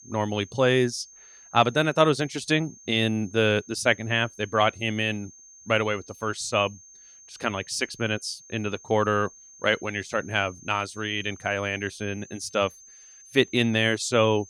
normally plays. Uh, but then I thought it was interesting in the the second half they brought him in right away with the first sub, just kind of like six minutes into the quarter, right when you're starting to have reid and Kyle Anderson and stuff fit in there. So